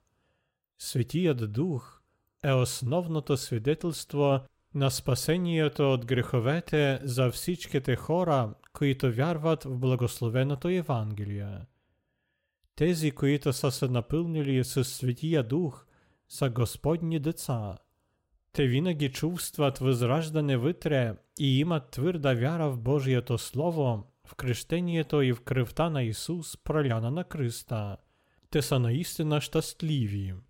Святіят дух е основното свидетелство на спасенията от греховете за всички хора, които вярват в благословеното Евангелие. Тези, които са се напълнили с святия дух, са Господни деца. Ти віногі чувства тві зраждане витре, і їм твірда віра в Божє то слово, в крещення то і в кривта на Ісус, проляна на креста. Ти са наістина щастливі.